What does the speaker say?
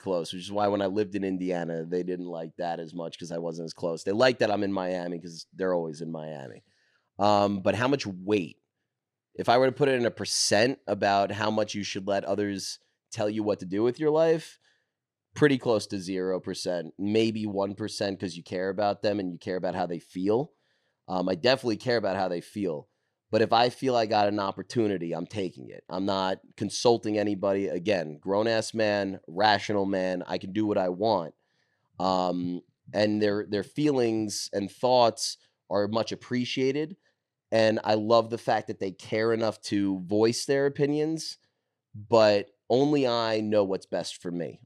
close which is why when i lived in indiana they didn't like that as much because i wasn't as close they like that i'm in miami because they're always in miami um, but how much weight if i were to put it in a percent about how much you should let others tell you what to do with your life pretty close to zero percent maybe one percent because you care about them and you care about how they feel um, i definitely care about how they feel but if I feel I got an opportunity, I'm taking it. I'm not consulting anybody. Again, grown ass man, rational man. I can do what I want, um, and their their feelings and thoughts are much appreciated. And I love the fact that they care enough to voice their opinions. But only I know what's best for me.